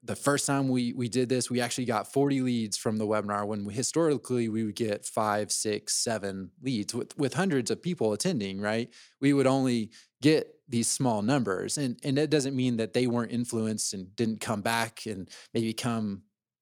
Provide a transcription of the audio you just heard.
the first time we we did this, we actually got forty leads from the webinar when we, historically we would get five, six, seven leads with with hundreds of people attending. Right, we would only get these small numbers. And, and that doesn't mean that they weren't influenced and didn't come back and maybe come,